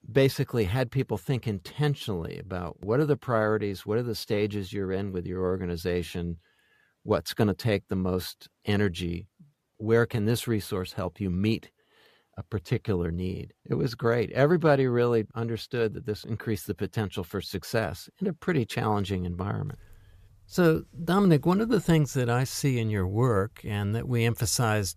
basically had people think intentionally about what are the priorities, what are the stages you're in with your organization, what's going to take the most energy, where can this resource help you meet a particular need. It was great. Everybody really understood that this increased the potential for success in a pretty challenging environment. So Dominic one of the things that I see in your work and that we